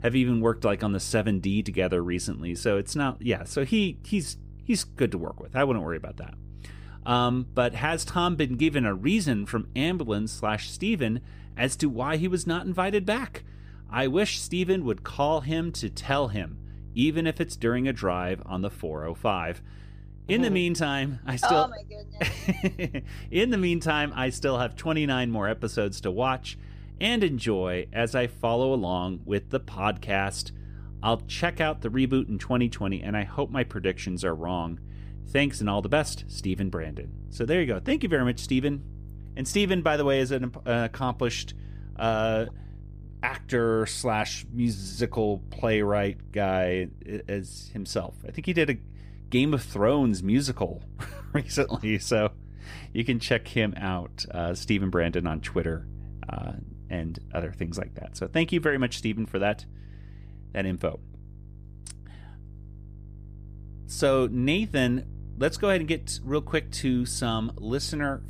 have even worked like on the Seven D together recently. So it's not yeah. So he he's he's good to work with. I wouldn't worry about that. Um, but has tom been given a reason from ambulance slash steven as to why he was not invited back i wish steven would call him to tell him even if it's during a drive on the four oh five in the meantime i still. Oh my in the meantime i still have twenty nine more episodes to watch and enjoy as i follow along with the podcast i'll check out the reboot in twenty twenty and i hope my predictions are wrong. Thanks and all the best, Stephen Brandon. So there you go. Thank you very much, Stephen. And Stephen, by the way, is an uh, accomplished uh, actor slash musical playwright guy as himself. I think he did a Game of Thrones musical recently. So you can check him out, uh, Stephen Brandon, on Twitter uh, and other things like that. So thank you very much, Stephen, for that that info. So Nathan. Let's go ahead and get real quick to some listener